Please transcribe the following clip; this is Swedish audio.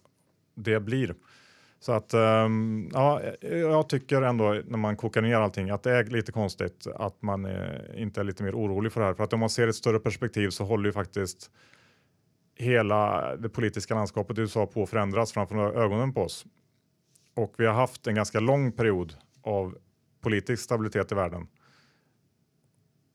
det blir. Så att ja, jag tycker ändå när man kokar ner allting att det är lite konstigt att man är inte är lite mer orolig för det här. För att om man ser ett större perspektiv så håller ju faktiskt hela det politiska landskapet i USA på att förändras framför ögonen på oss. Och vi har haft en ganska lång period av politisk stabilitet i världen.